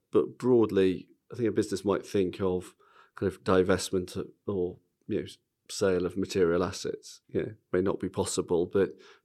but broadly, I think a business might think of kind of divestment or you know, sale of material assets. Yeah, may not be possible, but